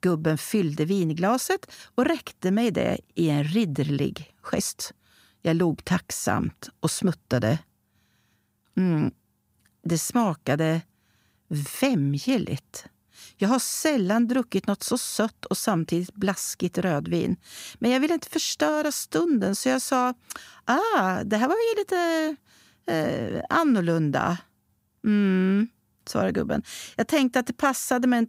Gubben fyllde vinglaset och räckte mig det i en ridderlig gest. Jag log tacksamt och smuttade. Mm, det smakade vämjeligt. Jag har sällan druckit något så sött och samtidigt blaskigt rödvin. Men jag ville inte förstöra stunden så jag sa, ah, det här var ju lite eh, annorlunda. Mm, svarar gubben. Jag tänkte att det passade med en